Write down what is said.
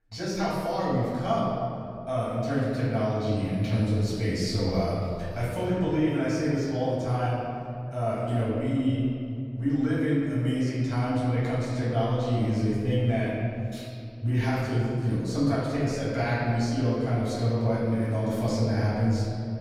just how far we've come uh, in terms of technology and in terms of the space. So uh, I fully believe, and I say this all the time, uh, you know we we live in amazing times when it comes to technology is a thing that we have to you know sometimes take a step back when you see all the kind of scuttle button and all the fussing that happens